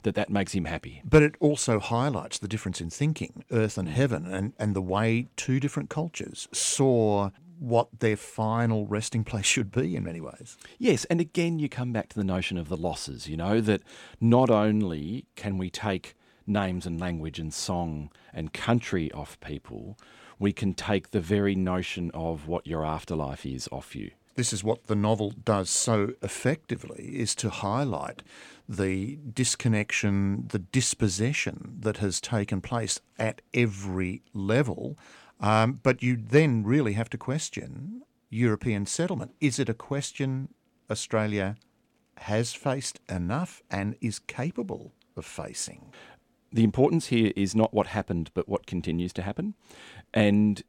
that that makes him happy. But it also highlights the difference in thinking, earth and heaven, and, and the way two different cultures saw what their final resting place should be in many ways. Yes. And again, you come back to the notion of the losses, you know, that not only can we take names and language and song and country off people we can take the very notion of what your afterlife is off you. this is what the novel does so effectively is to highlight the disconnection, the dispossession that has taken place at every level. Um, but you then really have to question european settlement. is it a question australia has faced enough and is capable of facing? The importance here is not what happened, but what continues to happen. And